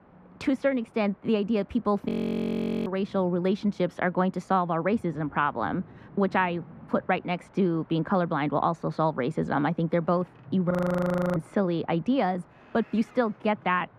to a certain extent the idea of people thinking interracial relationships are going to solve our racism problem which i put right next to being colorblind will also solve racism i think they're both erroneous and silly ideas but you still get that